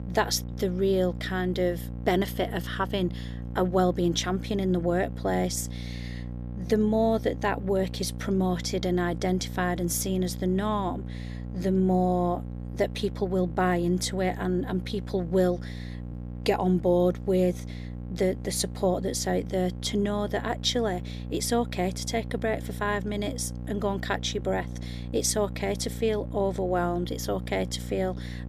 that's the real kind of benefit of having a well-being champion in the workplace. The more that that work is promoted and identified and seen as the norm, the more that people will buy into it and and people will get on board with the the support that's out there to know that actually it's okay to take a break for five minutes and go and catch your breath. It's okay to feel overwhelmed. It's okay to feel